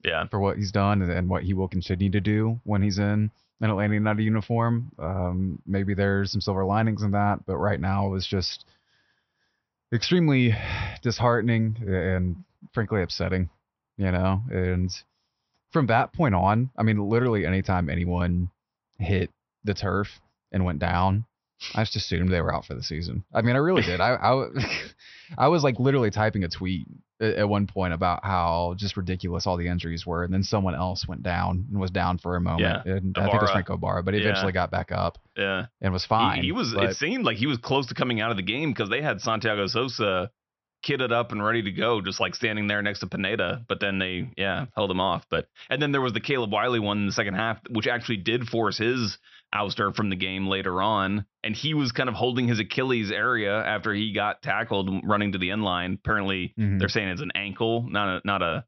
yeah for what he's done and what he will continue to do when he's in an atlantic united uniform um maybe there's some silver linings in that but right now it was just extremely disheartening and frankly upsetting you know and from that point on i mean literally anytime anyone hit the turf and went down I just assumed they were out for the season. I mean, I really did. I, I, I was like literally typing a tweet at one point about how just ridiculous all the injuries were, and then someone else went down and was down for a moment. Yeah. And I think it was Franco Bar, but he yeah. eventually got back up. Yeah, and was fine. He, he was. But, it seemed like he was close to coming out of the game because they had Santiago Sosa. Kitted up and ready to go, just like standing there next to Pineda. But then they, yeah, held him off. But and then there was the Caleb Wiley one in the second half, which actually did force his ouster from the game later on. And he was kind of holding his Achilles area after he got tackled running to the end line. Apparently, mm-hmm. they're saying it's an ankle, not a, not a